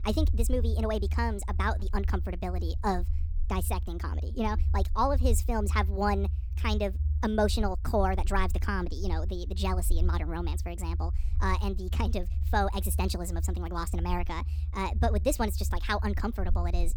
i think this movie in a way becomes about the uncomfortability of dissecting comedy you know like all of his films have one kind of emotional core that drives the comedy you know the the jealousy in modern romance for example uh, and the kind of faux existentialism of something like Lost in America. Uh, but with this one, it's just like how uncomfortable it is